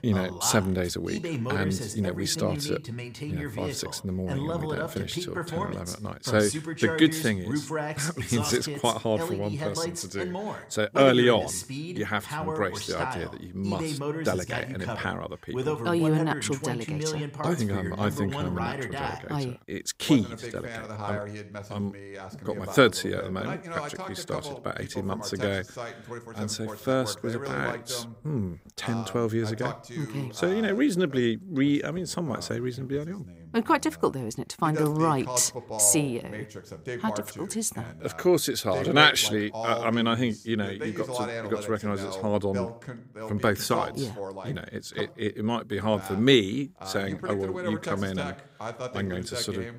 you know seven days a week and you know we start at you know five six in the morning and we don't finish till ten or eleven at night so the good thing is that means it's quite hard for one person to do so early on you have to embrace the idea that you must delegate and empower other people are you a natural delegator i think i'm i think i'm a natural delegator are you? it's key to delegate i've am i got my third ceo at the moment patrick who started about 18 months ago and so first was about, hmm, 10, 12 years ago. Okay. So, you know, reasonably re- I mean, some might say reasonably early on. And quite difficult though, isn't it, to find the right CEO. How difficult is that? Of course it's hard. And actually uh, I mean I think, you know, you've got to you've got to recognise it's hard on from both sides. Yeah. You know, it's it, it, it might be hard for me saying, Oh well, you come in and I'm going to sort of